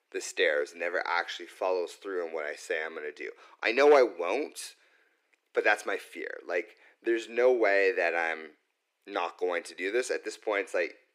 the stairs and never actually follows through on what i say i'm going to do i know i won't but that's my fear like there's no way that i'm not going to do this at this point it's like